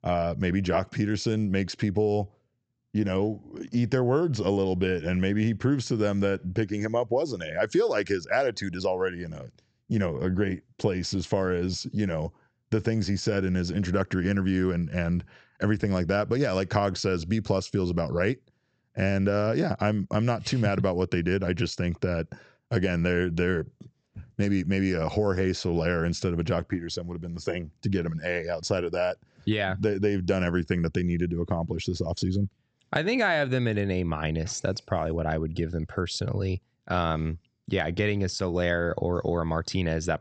uh maybe Jock Peterson makes people you know eat their words a little bit and maybe he proves to them that picking him up wasn't a i feel like his attitude is already in a you know a great place as far as you know the things he said in his introductory interview and and everything like that but yeah like cog says b plus feels about right and uh yeah i'm i'm not too mad about what they did i just think that again they're they're maybe maybe a jorge soler instead of a jock peterson would have been the thing to get him an a outside of that yeah they, they've done everything that they needed to accomplish this offseason. I think I have them in an A minus. That's probably what I would give them personally. Um, yeah, getting a Solaire or or a Martinez, that